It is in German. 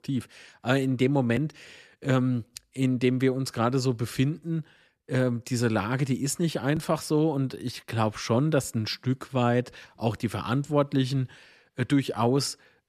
Aber in dem Moment, ähm, in dem wir uns gerade so befinden, Diese Lage, die ist nicht einfach so. Und ich glaube schon, dass ein Stück weit auch die Verantwortlichen äh, durchaus